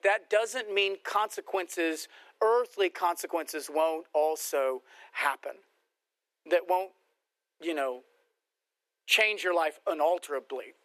that doesn't mean consequences earthly consequences won't also happen that won't you know change your life unalterably